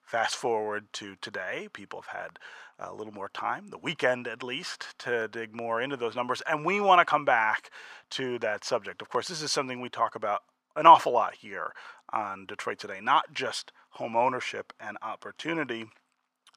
Fast forward to today, people have had a little more time, the weekend at least, to dig more into those numbers. And we want to come back to that subject. Of course, this is something we talk about an awful lot here on Detroit Today, not just home ownership and opportunity,